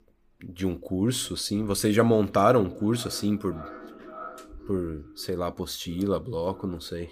de um curso, sim. Vocês já montaram um curso, assim, por, por sei lá, apostila, bloco, não sei.